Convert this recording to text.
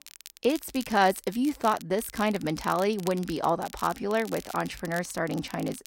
It's because if you thought this kind of mentality wouldn't be all that popular with entrepreneurs starting China's